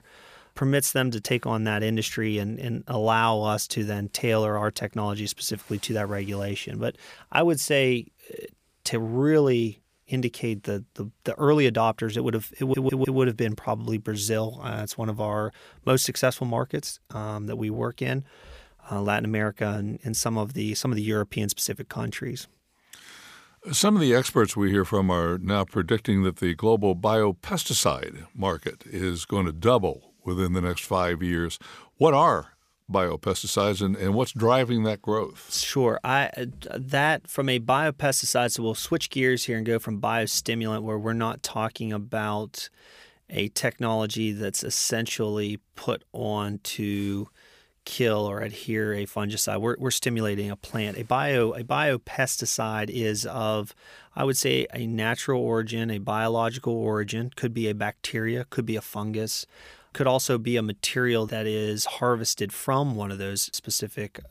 permits them to take on that industry and, and allow us to then tailor our technology specifically to that regulation. but i would say to really indicate the, the, the early adopters, it would, have, it would have been probably brazil. Uh, it's one of our most successful markets um, that we work in, uh, latin america and, and some, of the, some of the european-specific countries. Some of the experts we hear from are now predicting that the global biopesticide market is going to double within the next five years. What are biopesticides and, and what's driving that growth? Sure. I That from a biopesticide, so we'll switch gears here and go from biostimulant, where we're not talking about a technology that's essentially put on to Kill or adhere a fungicide. We're, we're stimulating a plant. A bio a biopesticide is of, I would say, a natural origin, a biological origin. Could be a bacteria, could be a fungus, could also be a material that is harvested from one of those specific